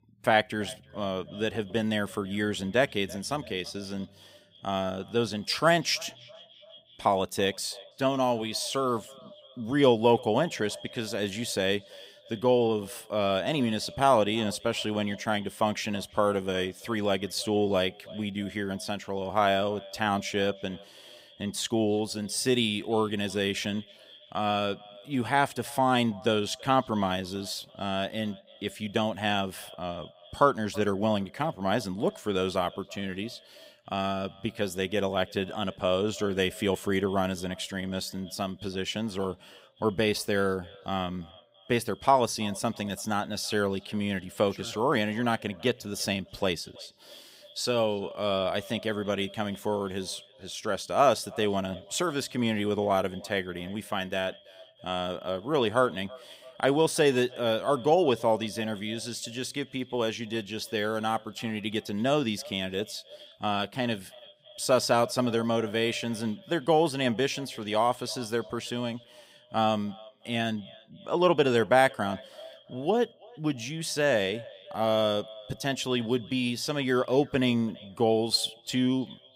factors uh, that have been there for years and decades in some cases, and uh, those entrenched politics don't always serve real local interests because, as you say. The goal of uh, any municipality, and especially when you 're trying to function as part of a three legged stool like we do here in central Ohio with township and and schools and city organization, uh, you have to find those compromises uh, and if you don 't have uh, partners that are willing to compromise and look for those opportunities uh, because they get elected unopposed or they feel free to run as an extremist in some positions or or base their um, Based their policy in something that's not necessarily community focused sure. or oriented, you're not going to get to the same places. So uh, I think everybody coming forward has has stressed to us that they want to serve this community with a lot of integrity, and we find that uh, uh, really heartening. I will say that uh, our goal with all these interviews is to just give people, as you did just there, an opportunity to get to know these candidates, uh, kind of suss out some of their motivations and their goals and ambitions for the offices they're pursuing, um, and a little bit of their background what would you say uh potentially would be some of your opening goals to